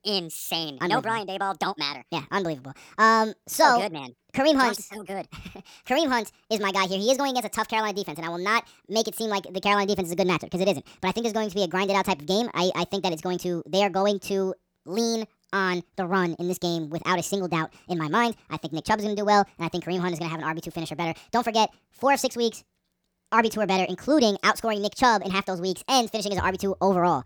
insane. No, Brian Dayball don't matter. Yeah, unbelievable. Um, so, so good, man. Kareem Hunt, Josh, so good. Kareem Hunt is my guy here. He is going against a tough Carolina defense, and I will not. Make it seem like the Carolina defense is a good matchup because it isn't. But I think there's going to be a grinded out type of game. I, I think that it's going to, they are going to lean on the run in this game without a single doubt in my mind. I think Nick Chubb is going to do well, and I think Kareem Hunt is going to have an RB2 finisher better. Don't forget, four of six weeks. RB2 are better, including outscoring Nick Chubb in half those weeks and finishing as an RB2 overall